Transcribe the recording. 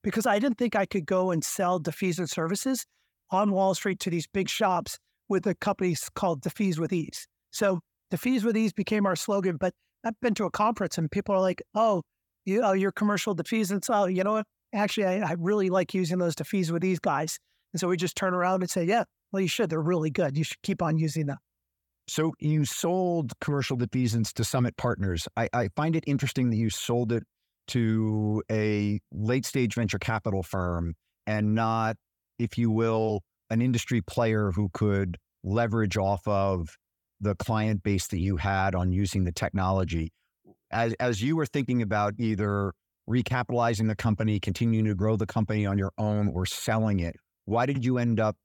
Because I didn't think I could go and sell defeasance services on Wall Street to these big shops with a company called the fees with Ease. So the fees with Ease became our slogan, but I've been to a conference and people are like, oh, you oh, know, your commercial defeasance. Oh, you know what? Actually, I, I really like using those fees with these guys. And so we just turn around and say, Yeah, well, you should. They're really good. You should keep on using them. So you sold commercial defeasance to Summit partners. I, I find it interesting that you sold it to a late-stage venture capital firm and not, if you will, an industry player who could leverage off of the client base that you had on using the technology, as as you were thinking about either recapitalizing the company, continuing to grow the company on your own, or selling it, why did you end up